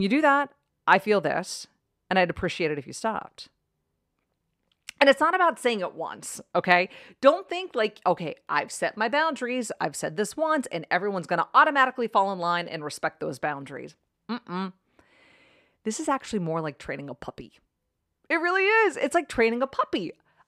you do that, I feel this, and I'd appreciate it if you stopped. And it's not about saying it once, okay? Don't think like, okay, I've set my boundaries, I've said this once, and everyone's gonna automatically fall in line and respect those boundaries. Mm-mm. This is actually more like training a puppy. It really is. It's like training a puppy.